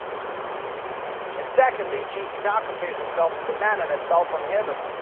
And secondly, Jesus now compares himself to the manna that fell from heaven